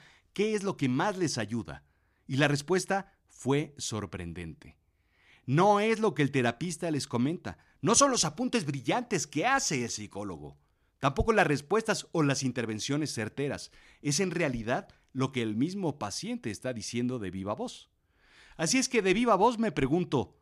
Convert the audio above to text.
qué es lo que más les ayuda. Y la respuesta fue sorprendente. No es lo que el terapista les comenta, no son los apuntes brillantes que hace el psicólogo, tampoco las respuestas o las intervenciones certeras, es en realidad lo que el mismo paciente está diciendo de viva voz. Así es que de viva voz me pregunto,